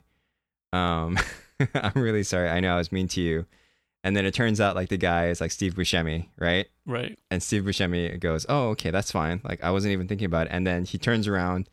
Um, I'm really sorry. I know I was mean to you. And then it turns out like the guy is like Steve Buscemi, right? Right. And Steve Buscemi goes, Oh, okay, that's fine. Like I wasn't even thinking about it. And then he turns around